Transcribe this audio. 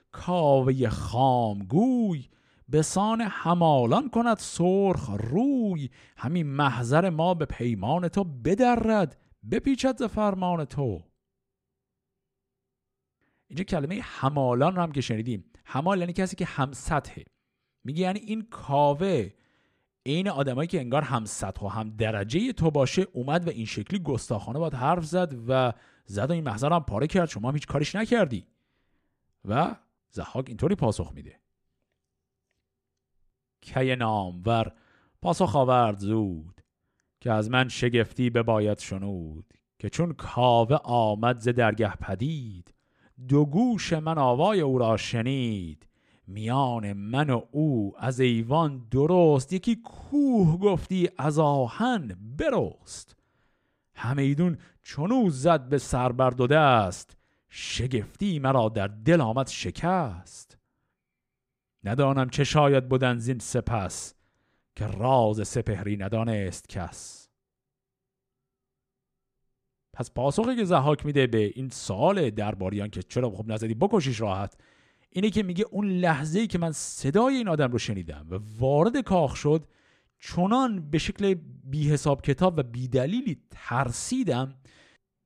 کاوی خام گوی به سان حمالان کند سرخ روی همین محضر ما به پیمان تو بدرد بپیچد ز فرمان تو اینجا کلمه همالان رو هم که شنیدیم همال یعنی کسی که هم سطحه میگه یعنی این کاوه عین آدمایی که انگار هم سطح و هم درجه تو باشه اومد و این شکلی گستاخانه باید حرف زد و زد و این محضر رو هم پاره کرد شما هم هیچ کاریش نکردی و زحاک اینطوری پاسخ میده که نامور پاسخ آورد زود که از من شگفتی به باید شنود که چون کاوه آمد ز درگه پدید دو گوش من آوای او را شنید میان من و او از ایوان درست یکی کوه گفتی از آهن برست همیدون چون او زد به سر برداده است شگفتی مرا در دل آمد شکست ندانم چه شاید بودن زین سپس که راز سپهری ندانست کس پس پاسخی که زحاک میده به این سال درباریان که چرا خوب نزدی بکشیش راحت اینه که میگه اون لحظه ای که من صدای این آدم رو شنیدم و وارد کاخ شد چنان به شکل بیحساب کتاب و بی‌دلیلی ترسیدم